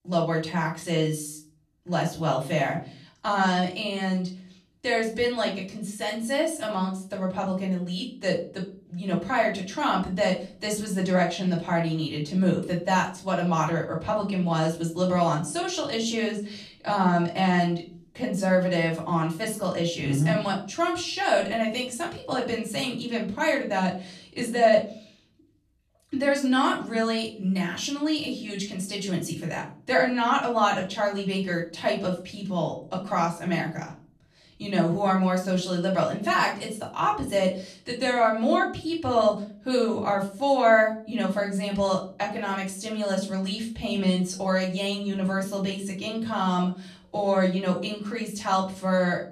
lower taxes less welfare um, and there's been like a consensus amongst the republican elite that the you know prior to trump that this was the direction the party needed to move that that's what a moderate republican was was liberal on social issues um, and conservative on fiscal issues mm-hmm. and what trump showed and i think some people have been saying even prior to that is that there's not really nationally a huge constituency for that. There are not a lot of Charlie Baker type of people across America, you know, who are more socially liberal. In fact, it's the opposite that there are more people who are for, you know, for example, economic stimulus relief payments or a Yang universal basic income, or you know, increased help for uh,